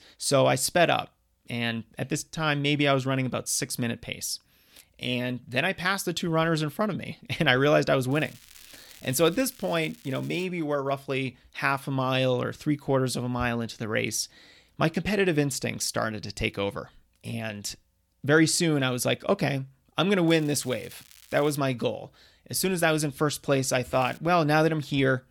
so i sped up and at this time maybe i was running about six minute pace and then i passed the two runners in front of me and i realized i was winning and so at this point you know maybe we're roughly half a mile or three quarters of a mile into the race my competitive instincts started to take over and very soon i was like okay i'm going to win this wave that was my goal as soon as i was in first place i thought well now that i'm here